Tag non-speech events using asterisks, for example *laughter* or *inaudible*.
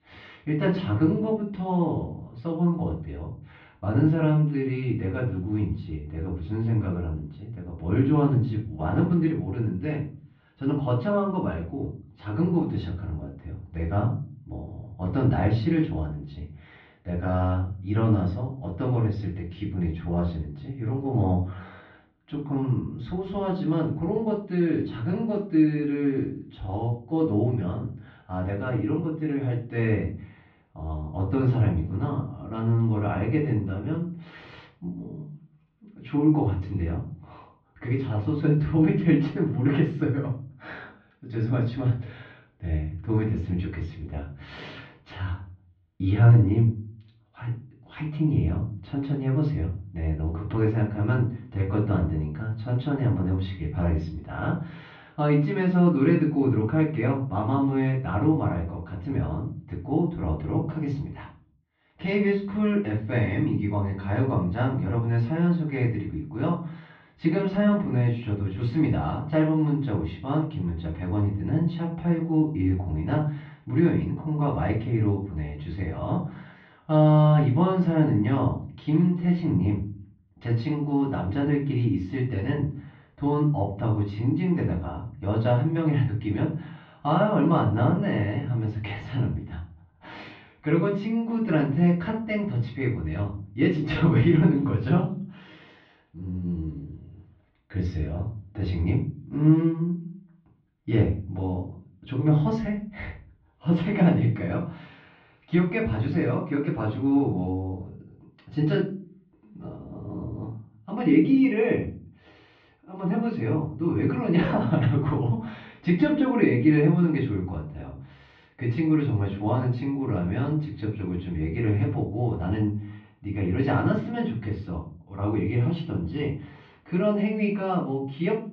일단, 작은 거부터 써보는 거 어때요? 많은 사람들이 내가 누구인지, 내가 무슨 생각을 하는지, 내가 뭘 좋아하는지, 많은 분들이 모르는데, 저는 거창한 거 말고, 작은 거부터 시작하는 것 같아요. 내가, 뭐, 어떤 날씨를 좋아하는지, 내가 일어나서 어떤 걸 했을 때 기분이 좋아지는지, 이런 거 뭐, 조금 소소하지만 그런 것들 작은 것들을 적어 놓으면 아 내가 이런 것들을 할때어 어떤 사람이구나 라는 거를 알게 된다면 뭐 좋을 것 같은데요. 그게 자소서에 도움이 될지는 모르겠어요. *laughs* 죄송하지만 네, 도움이 됐으면 좋겠습니다. 자, 이하은 님 화이팅이에요. 천천히 해 보세요. 네, 너무 급하게 생각하면 될 것도 안 되니까 천천히 한번 해보시길 바라겠습니다 어, 아, 이쯤에서 노래 듣고 오도록 할게요 마마무의 나로 말할 것 같으면 듣고 돌아오도록 하겠습니다 KBS 쿨 FM 이기광의 가요광장 여러분의 사연 소개해드리고 있고요 지금 사연 보내주셔도 좋습니다 짧은 문자 50원 긴 문자 100원이 드는 샵8 9 1 0이나 무료인 콩과 마이케이로 보내주세요 아, 이번 사연은요, 김태식님, 제 친구 남자들끼리 있을 때는 돈 없다고 징징대다가 여자 한 명이라도 끼면, 아, 얼마 안 나왔네 하면서 계산합니다. 그러곤 친구들한테 카땡 더치페이 보내요얘 진짜 왜 이러는 거죠? 음, 글쎄요, 태식님? 음, 예, 뭐, 조금의 허세? *laughs* 허세가 아닐까요? 귀엽게 봐주세요. 귀엽게 봐주고, 뭐, 진짜, 어, 한번 얘기를, 한번 해보세요. 너왜 그러냐? 라고, 직접적으로 얘기를 해보는 게 좋을 것 같아요. 그 친구를 정말 좋아하는 친구라면, 직접적으로 좀 얘기를 해보고, 나는 네가 이러지 않았으면 좋겠어. 라고 얘기를 하시던지, 그런 행위가 뭐,